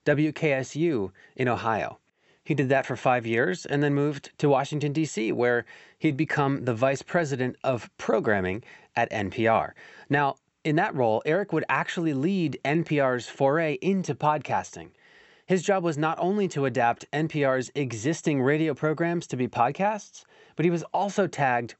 WKSU, in Ohio. He did that for five years and then moved to Washington, D.C., where he'd become the vice president of programming at NPR. Now, in that role, Eric would actually lead NPR's foray into podcasting. His job was not only to adapt NPR's existing radio programs to be podcasts, but he was also tagged